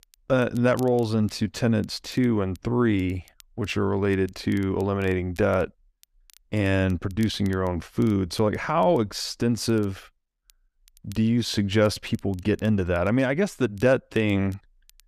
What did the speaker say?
that rolls into tenants two and three, which are related to eliminating debt and producing your own food. So, like, how extensive? Do you suggest people get into that? I mean, I guess the debt thing,